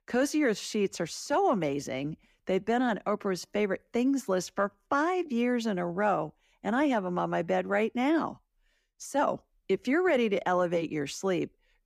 Cozy Earth sheets are so amazing. They've been on Oprah's favorite things list for 5 years in a row and I have them on my bed right now. So, if you're ready to elevate your sleep,